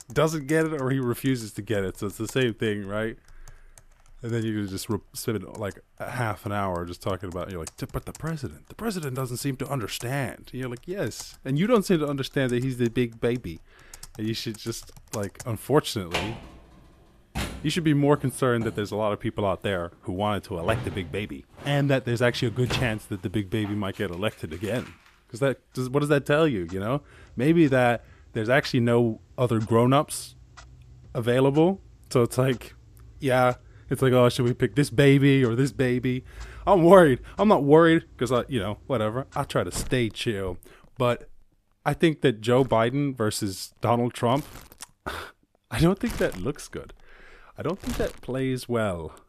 doesn't get it or he refuses to get it. So it's the same thing, right? And then you just spend like a half an hour just talking about. It. You're like, but the president, the president doesn't seem to understand. And you're like, yes, and you don't seem to understand that he's the big baby, and you should just like, unfortunately. You should be more concerned that there's a lot of people out there who wanted to elect a big baby, and that there's actually a good chance that the big baby might get elected again because that does, what does that tell you? you know maybe that there's actually no other grown-ups available, so it's like, yeah, it's like, oh should we pick this baby or this baby? I'm worried. I'm not worried because you know whatever. I try to stay chill, but I think that Joe Biden versus Donald Trump, I don't think that looks good. I don't think that plays well.